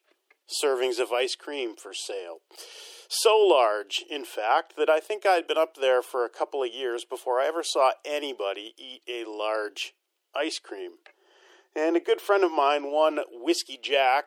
servings of ice cream for sale so large, in fact, that I think I'd been up there for a couple of years before I ever saw anybody eat a large ice cream. And a good friend of mine, one Whiskey